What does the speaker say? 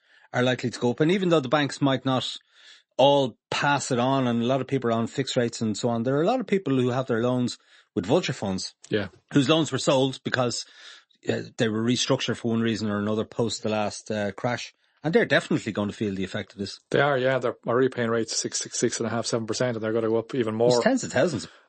are likely to go up. And even though the banks might not all pass it on, and a lot of people are on fixed rates and so on, there are a lot of people who have their loans with vulture funds Yeah. whose loans were sold because uh, they were restructured for one reason or another post the last uh, crash. And they're definitely going to feel the effect of this. They are, yeah. They're already rates are 6, percent 6, and they're going to go up even more. There's tens of thousands of